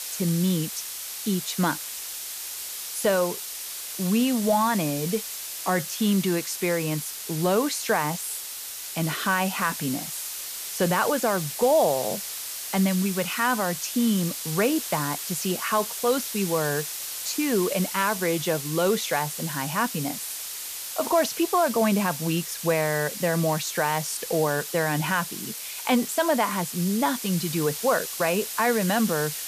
to meet each month. So, we wanted our team to experience low stress and high happiness. So that was our goal. And then we would have our team rate that to see how close we were to an average of low stress and high happiness. Of course, people are going to have weeks where they're more stressed or they're unhappy. And some of that has nothing to do with work, right? I remember